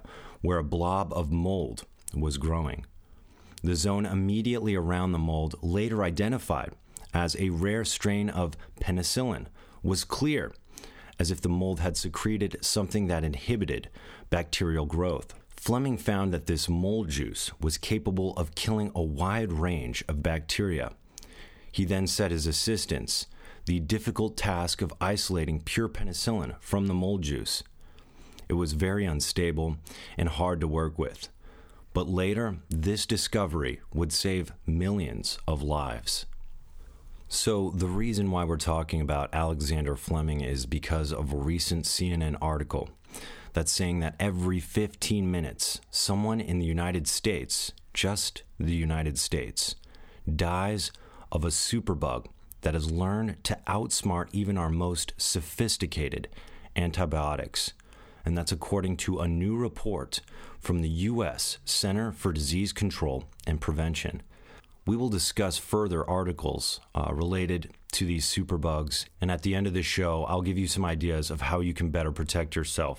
where a blob of mold was growing. The zone immediately around the mold, later identified as a rare strain of penicillin, was clear, as if the mold had secreted something that inhibited bacterial growth. Fleming found that this mold juice was capable of killing a wide range of bacteria. He then set his assistants the difficult task of isolating pure penicillin from the mold juice. It was very unstable and hard to work with. But later, this discovery would save millions of lives. So, the reason why we're talking about Alexander Fleming is because of a recent CNN article that's saying that every 15 minutes, someone in the United States, just the United States, dies. Of a superbug that has learned to outsmart even our most sophisticated antibiotics. And that's according to a new report from the US Center for Disease Control and Prevention. We will discuss further articles uh, related to these superbugs. And at the end of the show, I'll give you some ideas of how you can better protect